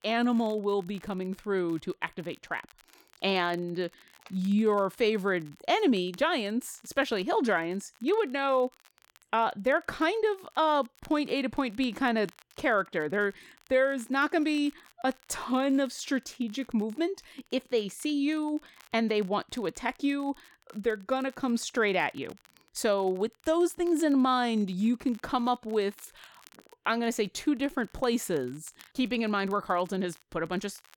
animal will be coming through to activate trap and your favorite enemy giants especially hill giants you would know uh they're kind of a point a to point b kind of character there there's not gonna be a ton of strategic movement if they see you and they want to attack you they're gonna come straight at you so with those things in mind you can come up with i'm gonna say two different places keeping in mind where carlton has put a bunch of